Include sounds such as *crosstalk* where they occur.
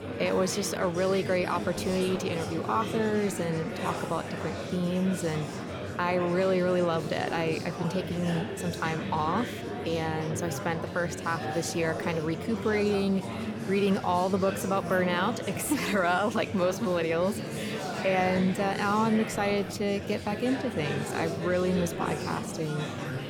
it was just a really great opportunity to interview authors and talk about different themes and i really really loved it I, i've been taking some time off and so i spent the first half of this year kind of recuperating reading all the books about burnout etc *laughs* like most millennials and uh, now i'm excited to get back into things i've really missed podcasting